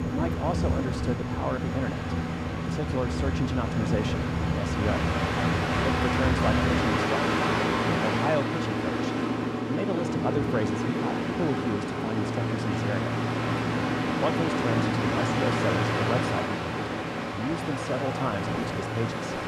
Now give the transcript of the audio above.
but Mike also understood the power of the internet, and in particular, search engine optimization, or SEO. He looked for terms like pitching instructor and Ohio pitching coach, and made a list of other phrases he thought people would use to find instructors in his area. He plugged those terms into the SEO settings of the website he'd made and used them several times on each of his pages.